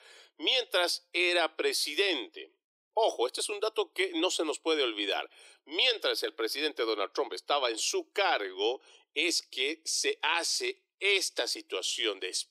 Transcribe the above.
mientras era presidente. Ojo, este es un dato que no se nos puede olvidar. Mientras el presidente Donald Trump estaba en su cargo, es que se hace esta situación de